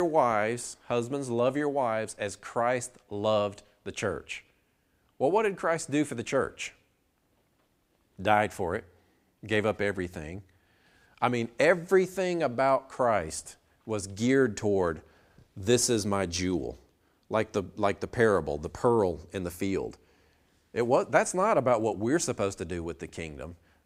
wives husbands love your wives as christ loved the church well what did christ do for the church died for it gave up everything i mean everything about christ was geared toward this is my jewel like the like the parable the pearl in the field it was, that's not about what we're supposed to do with the kingdom